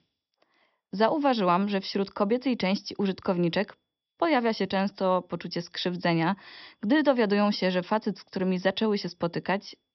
Zauważyłam, że wśród kobiecej części użytkowniczek pojawia się często poczucie skrzywdzenia, gdy dowiadują się, że facet, z którymi zaczęły się spotykać,